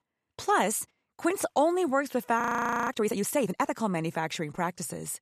Plus, Quince only works with factories that use safe and ethical manufacturing practices